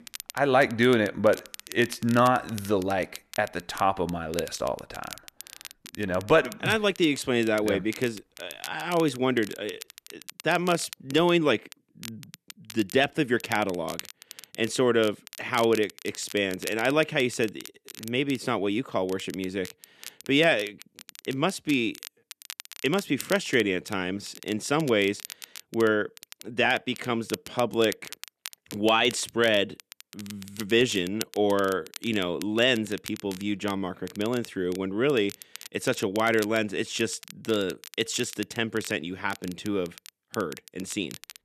I like doing it, but it's not the like at the top of my list all the time, you know. But and I'd like to explain it that way you know, because I always wondered uh, that must knowing like the depth of your catalog and sort of how it expands and i like how you said maybe it's not what you call worship music but yeah it, it must be it must be frustrating at times in some ways where that becomes the public widespread vision or you know lens that people view john mark mcmillan through when really it's such a wider lens it's just the it's just the 10% you happen to have heard and seen